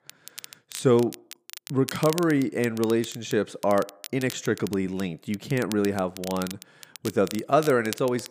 So, recovery and relationships are inextricably linked. You can't really have one. Without the other. And it's always